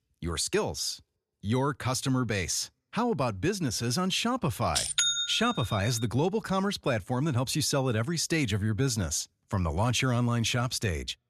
your skills, your customer base. How about businesses on Shopify? Shopify is the global commerce platform that helps you sell at every stage of your business. From the launcher online shop stage